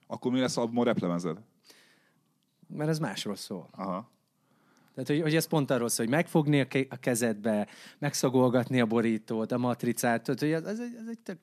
Akkor mi lesz az album a replemezed? Mert ez másról szól. Aha. Tehát, hogy, hogy ez pont arról szól, hogy megfogni a, ke- a kezedbe, megszagolgatni a borítót, a matricát. Tehát, ez egy tök,